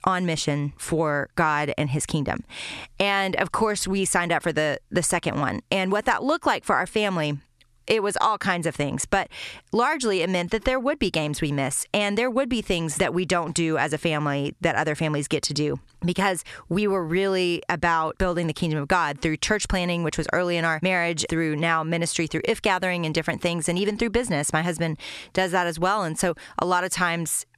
on mission for God and his kingdom. And of course, we signed up for the, the second one. And what that looked like for our family. It was all kinds of things, but largely it meant that there would be games we miss, and there would be things that we don't do as a family that other families get to do because we were really about building the kingdom of God through church planning which was early in our marriage through now ministry through if gathering and different things and even through business my husband does that as well and so a lot of times